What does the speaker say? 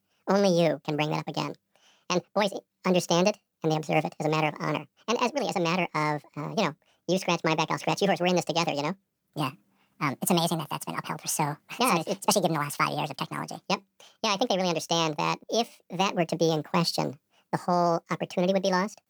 Only you can bring that up again. And boys understand it and they observe it as a matter of honor and as really as a matter of, uh, you know, you scratch my back, I'll scratch yours. We're in this together, you know. Yeah, um, it's amazing that that's been upheld for so. Yeah, so many, especially given the last five years of technology. Yep. Yeah, I think they really understand that if that were to be in question, the whole opportunity would be lost.